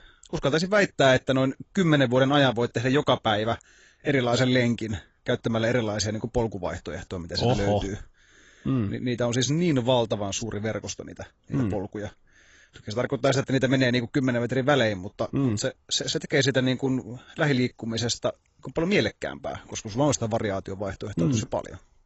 uskaltaisin väittää, että noin kymmenen vuoden ajan voit tehdä joka päivä erilaisen lenkin käyttämällä erilaisia niin polkuvaihtoehtoja, mitä se löytyy. Mm. Niitä on siis niin valtavan suuri verkosto niitä, niitä mm. polkuja. Se tarkoittaa sitä, että niitä menee niin kuin 10 metrin välein, mutta mm. se, se, se tekee sitä niin kuin lähiliikkumisesta paljon mielekkäämpää, koska sulla on sitä variaatiovaihtoehtoa mm. tosi paljon.